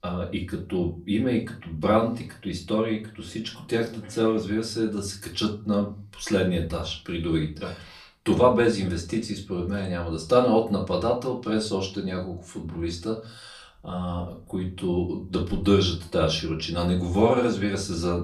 а, и като име, и като бранд, и като история, и като всичко, тяхната цел, разбира се, е да се качат на последния етаж при другите. Да. Това без инвестиции, според мен, няма да стане от нападател през още няколко футболиста. Uh, които да поддържат тази широчина. Не говоря, разбира се, за